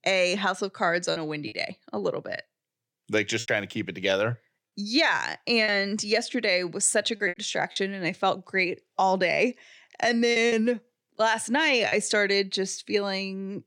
a house of cards on a windy day a little bit. Like just trying to keep it together? Yeah. And yesterday was such a great distraction and I felt great all day. And then last night, I started just feeling